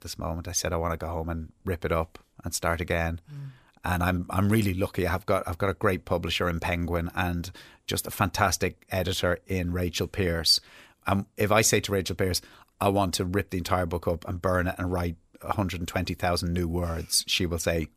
this moment. I said, "I want to go home and rip it up and start again." Mm. And I'm I'm really lucky. I've got I've got a great publisher in Penguin, and just a fantastic editor in Rachel Pierce. And um, if I say to Rachel Pierce, "I want to rip the entire book up and burn it and write 120,000 new words," she will say,